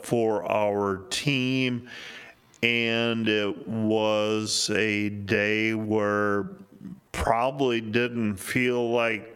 for our team. And it was a day where probably didn't feel like